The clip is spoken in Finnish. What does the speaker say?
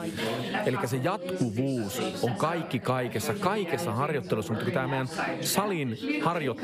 Eli se jatkuvuus on kaikki kaikessa, kaikessa harjoittelussa, mutta kun tämä meidän salin